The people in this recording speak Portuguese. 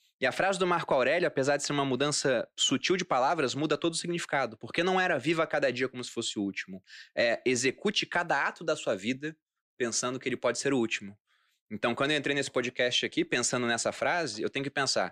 E a frase do Marco Aurélio, apesar de ser uma mudança sutil de palavras, muda todo o significado. Porque não era viva cada dia como se fosse o último. É execute cada ato da sua vida pensando que ele pode ser o último. Então, quando eu entrei nesse podcast aqui, pensando nessa frase, eu tenho que pensar: